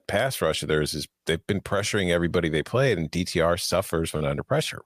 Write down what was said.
pass rush of theirs is—they've been pressuring everybody they played, and DTR suffers when under pressure.